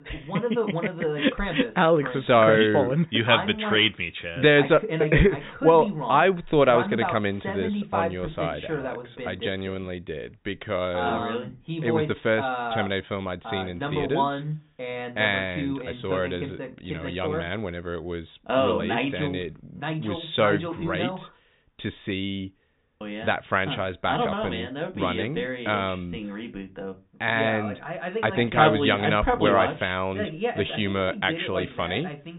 Alex, is so you have betrayed me, Chad. There's a well. I thought I was going to come into this on your side, Alex. I genuinely did because it was the first Terminator film I'd seen in theaters, and I saw it as you know a young man whenever it was released, and it was so great to see that franchise back up and running, um and. I think I was young enough where I found the humor actually funny,